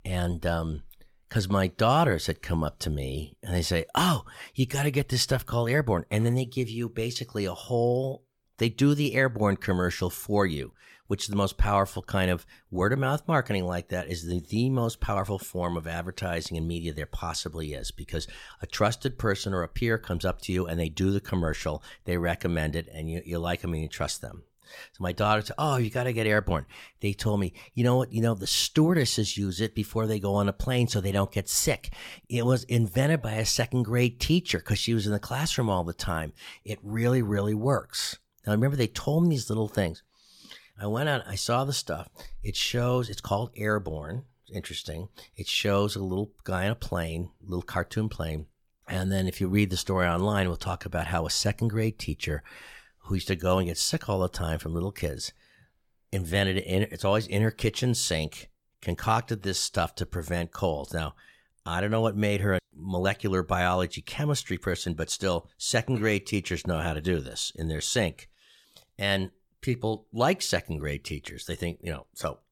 And because um, my daughters had come up to me and they say, oh, you got to get this stuff called Airborne. And then they give you basically a whole. They do the airborne commercial for you, which is the most powerful kind of word of mouth marketing. Like that is the, the most powerful form of advertising and media there possibly is because a trusted person or a peer comes up to you and they do the commercial. They recommend it and you, you like them and you trust them. So my daughter said, t- Oh, you got to get airborne. They told me, you know what? You know, the stewardesses use it before they go on a plane so they don't get sick. It was invented by a second grade teacher because she was in the classroom all the time. It really, really works. Now I remember, they told me these little things. I went out. I saw the stuff. It shows. It's called airborne. It's interesting. It shows a little guy in a plane, a little cartoon plane. And then, if you read the story online, we'll talk about how a second grade teacher, who used to go and get sick all the time from little kids, invented it. In, it's always in her kitchen sink. Concocted this stuff to prevent colds. Now, I don't know what made her a molecular biology chemistry person, but still, second grade teachers know how to do this in their sink. And people like second grade teachers. They think, you know, so